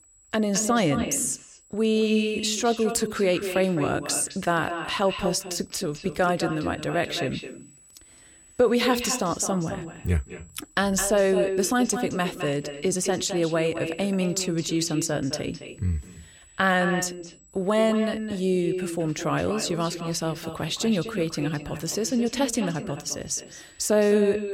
and in science, we struggle to create frameworks that help us to, to be guided in the right direction. but we have to start somewhere, yeah and so the scientific method is essentially a way of aiming to reduce uncertainty mm. and when you perform trials, you 're asking yourself a question, you're creating a hypothesis, and you're testing the hypothesis so